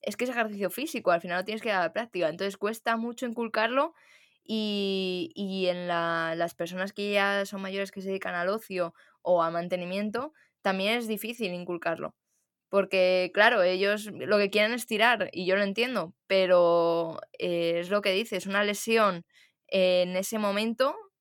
es que es ejercicio físico, al final lo tienes que dar a práctica, entonces cuesta mucho inculcarlo y, y en la, las personas que ya son mayores que se dedican al ocio o a mantenimiento, también es difícil inculcarlo, porque claro, ellos lo que quieren es tirar y yo lo entiendo, pero eh, es lo que dices, una lesión en ese momento